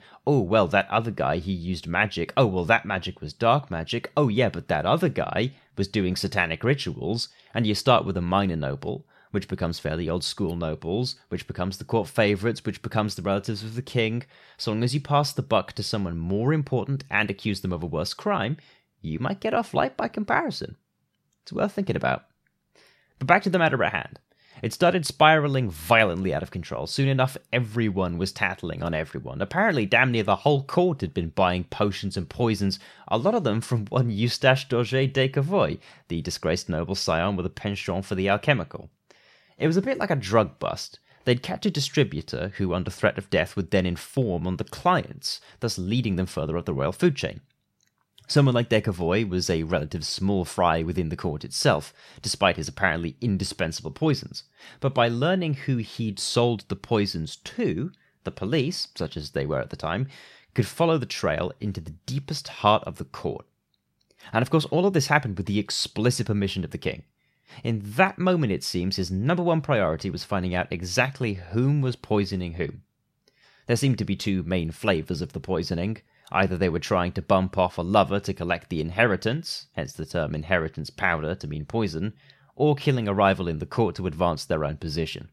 Oh well, that other guy, he used magic. Oh well, that magic was dark magic. Oh yeah, but that other guy was doing satanic rituals. And you start with a minor noble, which becomes fairly old school nobles, which becomes the court favourites, which becomes the relatives of the king. So long as you pass the buck to someone more important and accuse them of a worse crime, you might get off light by comparison. It's worth thinking about. But back to the matter at hand. It started spiralling violently out of control. Soon enough, everyone was tattling on everyone. Apparently, damn near the whole court had been buying potions and poisons, a lot of them from one Eustache D'Orge de Cavoy, the disgraced noble scion with a penchant for the alchemical. It was a bit like a drug bust. They'd catch a distributor who, under threat of death, would then inform on the clients, thus leading them further up the royal food chain. Someone like Decavoy was a relative small fry within the court itself, despite his apparently indispensable poisons. But by learning who he'd sold the poisons to, the police, such as they were at the time, could follow the trail into the deepest heart of the court. And of course, all of this happened with the explicit permission of the king. In that moment, it seems his number one priority was finding out exactly whom was poisoning whom. There seemed to be two main flavors of the poisoning. Either they were trying to bump off a lover to collect the inheritance, hence the term inheritance powder to mean poison, or killing a rival in the court to advance their own position.